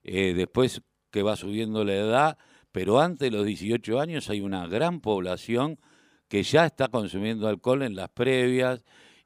eh, después que va subiendo la edad, pero antes de los 18 años hay una gran población que ya está consumiendo alcohol en las previas.